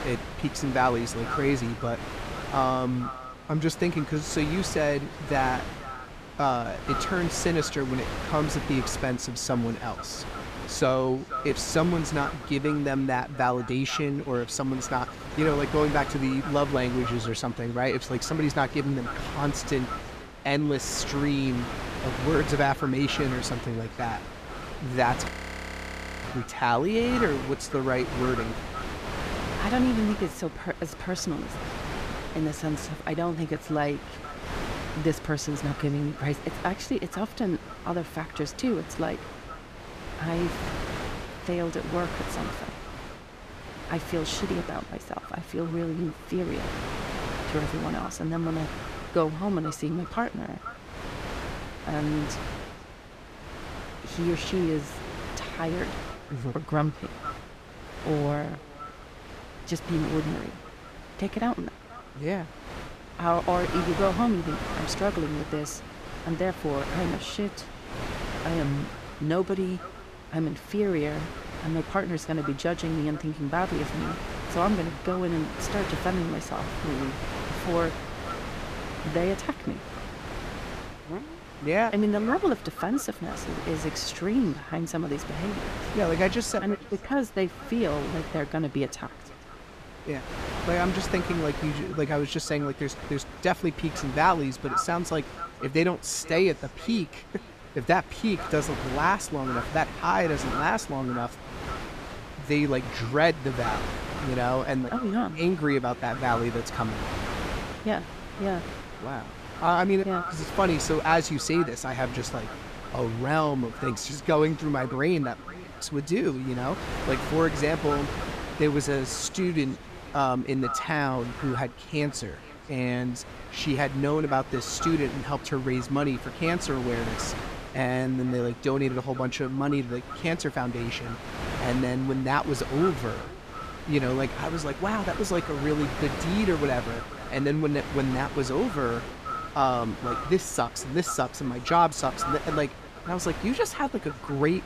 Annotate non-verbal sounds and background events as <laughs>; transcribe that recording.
it peaks and valleys like crazy. But um, I'm just thinking because so you said that uh, it turns sinister when it comes at the expense of someone else so if someone's not giving them that validation or if someone's not you know like going back to the love languages or something right if it's like somebody's not giving them constant endless stream of words of affirmation or something like that that's going retaliate or what's the right wording for that i don't even think it's so per- as personal as that in the sense of i don't think it's like this person's not giving me praise it's actually it's often other factors too it's like I've failed at work at something. I feel shitty about myself. I feel really inferior to everyone else. And then when I go home and I see my partner and he or she is tired mm-hmm. or grumpy or just being ordinary, I take it out on them. Yeah. Or, or you go home and you think, I'm struggling with this and therefore I am a shit. I am nobody. I'm inferior and my partner's going to be judging me and thinking badly of me so I'm going to go in and start defending myself mm-hmm. before they attack me. Yeah. I mean the level of defensiveness is, is extreme behind some of these behaviors. Yeah, like I just said and it's because they feel like they're going to be attacked. Yeah. Like I'm just thinking like you like I was just saying like there's there's definitely peaks and valleys but it sounds like if they don't stay at the peak <laughs> If that peak doesn't last long enough, if that high doesn't last long enough. They like dread the valley, you know, and like oh, yeah. angry about that valley that's coming up. Yeah, yeah. Wow. I mean, yeah. it's funny. So as you say this, I have just like a realm of things just going through my brain that my ex would do. You know, like for example, there was a student um, in the town who had cancer, and she had known about this student and helped her raise money for cancer awareness. And then they like donated a whole bunch of money to the cancer foundation. And then when that was over, you know, like I was like, wow, that was like a really good deed or whatever. And then when, that, when that was over, um, like this sucks and this sucks and my job sucks. And, th- and like, and I was like, you just had like a great